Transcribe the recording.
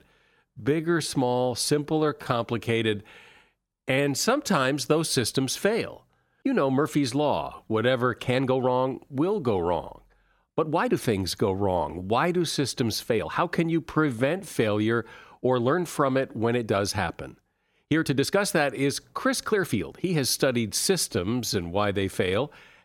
big or small, simple or complicated, and sometimes those systems fail. You know Murphy's Law whatever can go wrong will go wrong. But why do things go wrong? Why do systems fail? How can you prevent failure? Or learn from it when it does happen. Here to discuss that is Chris Clearfield. He has studied systems and why they fail,